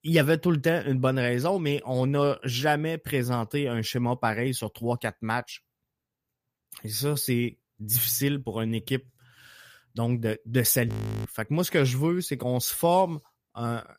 y avait tout le temps une bonne raison, mais on n'a jamais présenté un schéma pareil sur trois, quatre matchs. Et ça, c'est difficile pour une équipe, donc, de, de s'aligner. Fait que moi, ce que je veux, c'est qu'on se forme un,